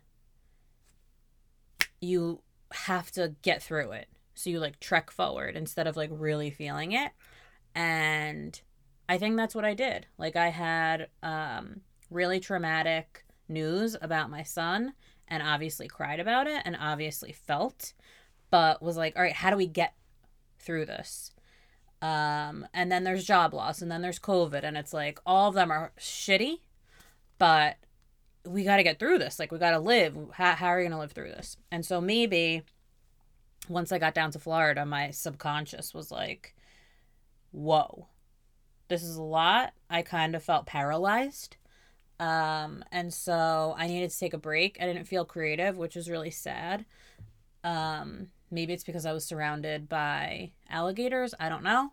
you have to get through it so you like trek forward instead of like really feeling it and i think that's what i did like i had um really traumatic news about my son and obviously cried about it and obviously felt but was like all right how do we get through this um and then there's job loss and then there's covid and it's like all of them are shitty but we gotta get through this like we gotta live how, how are you gonna live through this and so maybe once I got down to Florida, my subconscious was like, whoa, this is a lot. I kind of felt paralyzed. Um, and so I needed to take a break. I didn't feel creative, which was really sad. Um, maybe it's because I was surrounded by alligators. I don't know,